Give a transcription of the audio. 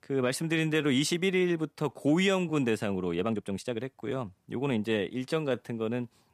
그 말씀드린 대로 21일부터 고위험군 대상으로 예방접종 시작을 했고요. 요거는 이제 일정 같은 거는